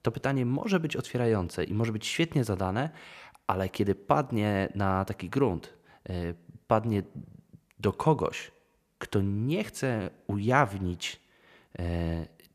to pytanie może być otwierające i może być świetnie zadane. Ale kiedy padnie na taki grunt, padnie do kogoś, kto nie chce ujawnić